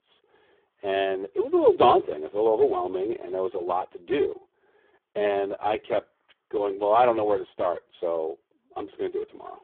and it was a little daunting. It's a little overwhelming, and there was a lot to do. And I kept going, well, I don't know where to start. So I'm just going to do it tomorrow